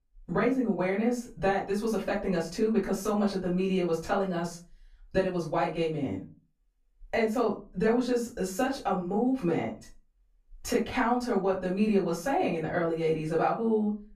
Raising awareness that this was affecting us too because so much of the media was telling us that it was white gay men. And so there was just such a movement to counter what the media was saying in the early 80s about who